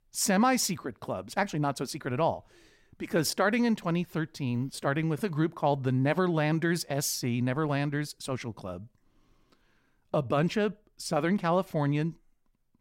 semi secret clubs. Actually, not so secret at all. Because starting in 2013, starting with a group called the Neverlanders SC, Neverlanders Social Club, a bunch of Southern Californian